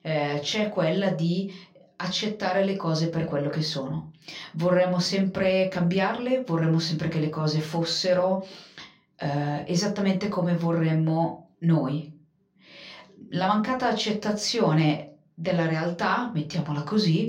eh, c'è quella di accettare le cose per quello che sono. Vorremmo sempre cambiarle, vorremmo sempre che le cose fossero eh, esattamente come vorremmo noi. La mancata accettazione della realtà, mettiamola così,